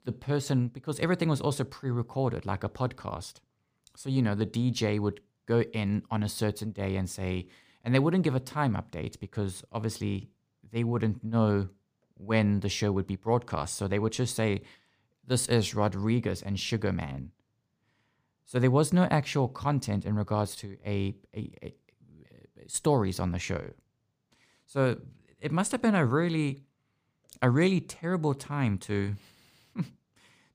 the person, because everything was also pre recorded, like a podcast. So you know the DJ would go in on a certain day and say, and they wouldn't give a time update because obviously they wouldn't know when the show would be broadcast. So they would just say, "This is Rodriguez and Sugar Man." So there was no actual content in regards to a, a, a, a stories on the show. So it must have been a really, a really terrible time to.